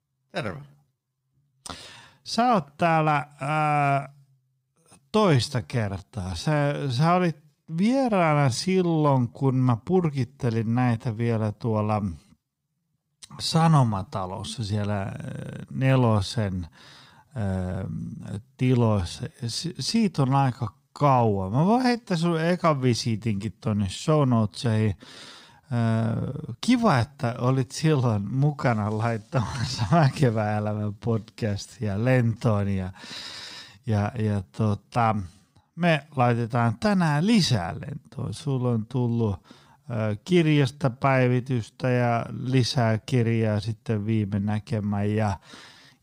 Terve! Sä oot täällä äh, toista kertaa. Sä, sä olit vieraana silloin, kun mä purkittelin näitä vielä tuolla Sanomatalossa siellä Nelosen äh, tiloissa. Si- siitä on aika kauan. Mä heittää sun ekan visiitinkin tonne Shownoutseihin. Äh, kiva, että olit silloin mukana laittamassa Mäkevää elämän podcastia lentoon. Ja, ja, ja tota me laitetaan tänään lisää lentoa. Sulla on tullut kirjasta päivitystä ja lisää kirjaa sitten viime näkemään. Ja,